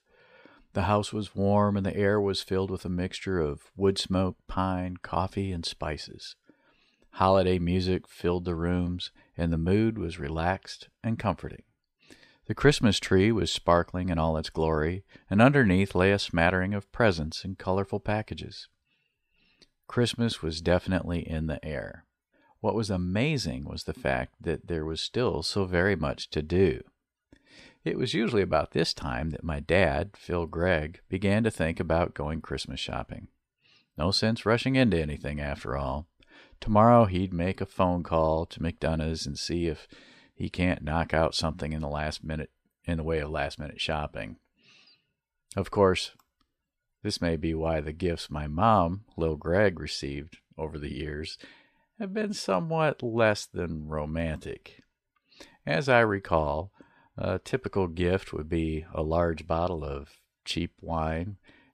The house was warm, and the air was filled with a mixture of wood smoke, pine, coffee, and spices. Holiday music filled the rooms, and the mood was relaxed and comforting. The Christmas tree was sparkling in all its glory, and underneath lay a smattering of presents in colorful packages. Christmas was definitely in the air. What was amazing was the fact that there was still so very much to do. It was usually about this time that my dad, Phil Gregg, began to think about going Christmas shopping. No sense rushing into anything after all. Tomorrow he'd make a phone call to McDonough's and see if he can't knock out something in the last minute in the way of last-minute shopping. Of course, this may be why the gifts my mom Lil Gregg received over the years. Have been somewhat less than romantic. As I recall, a typical gift would be a large bottle of cheap wine